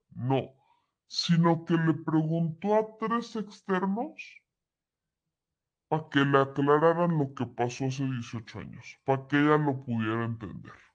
no, sino que le preguntó a tres externos para que le aclararan lo que pasó hace 18 años, para que ella lo pudiera entender.